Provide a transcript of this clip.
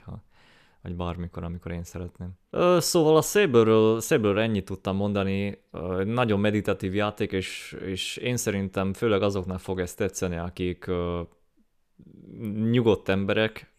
vagy bármikor, amikor én szeretném. Ö, szóval a saber széből ennyit tudtam mondani. Ö, nagyon meditatív játék, és, és én szerintem főleg azoknak fog ezt tetszeni, akik ö, nyugodt emberek.